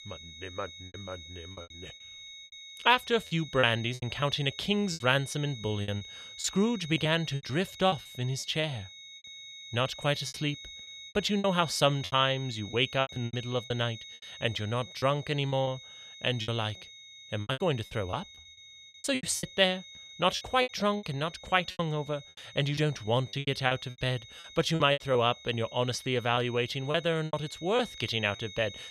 ha ha ha ha. Money, money, money, money. After a few brandies and counting a king's ransom in bullion, Scrooge began to drift off in his chair, not quite asleep. But you know how sometimes you wake up in the middle of the night and you're not drunk anymore and you're like, Am I going to throw up? So you sit there, not quite drunk and not quite hungover, and you don't want to get out of bed, but you might throw up and you're honestly evaluating whether or not it's worth getting out of bed